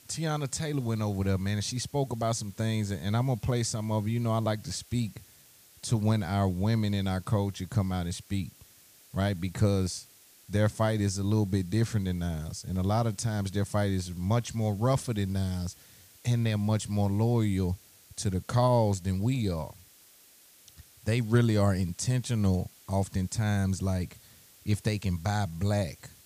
Tiana Taylor went over there, man, and she spoke about some things. And I'm gonna play some of you know. I like to speak to when our women in our culture come out and speak, right? Because their fight is a little bit different than ours. And a lot of times their fight is much more rougher than ours. And they're much more loyal to the cause than we are. They really are intentional, oftentimes. Like, if they can buy black,